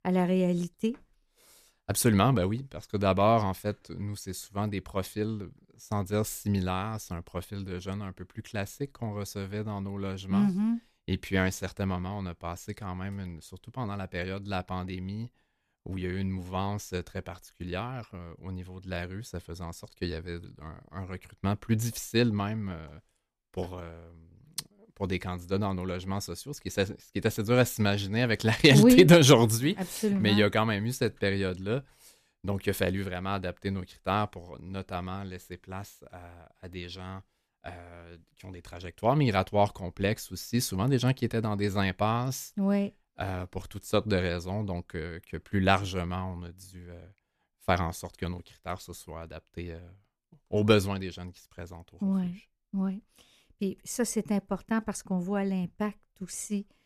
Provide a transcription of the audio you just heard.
à la réalité? Absolument, ben oui, parce que d'abord, en fait, nous, c'est souvent des profils sans dire similaires, c'est un profil de jeunes un peu plus classique qu'on recevait dans nos logements. Mm-hmm. Et puis à un certain moment, on a passé quand même, une, surtout pendant la période de la pandémie, où il y a eu une mouvance très particulière euh, au niveau de la rue, ça faisait en sorte qu'il y avait un, un recrutement plus difficile même. Euh, pour, euh, pour des candidats dans nos logements sociaux, ce qui est, ce qui est assez dur à s'imaginer avec la réalité oui, d'aujourd'hui. Absolument. Mais il y a quand même eu cette période-là. Donc, il a fallu vraiment adapter nos critères pour notamment laisser place à, à des gens euh, qui ont des trajectoires migratoires complexes aussi, souvent des gens qui étaient dans des impasses oui. euh, pour toutes sortes de raisons. Donc, euh, que plus largement, on a dû euh, faire en sorte que nos critères se soient adaptés euh, aux besoins des jeunes qui se présentent au. Oui. Refuge. oui. Puis ça, c'est important parce qu'on voit l'impact aussi,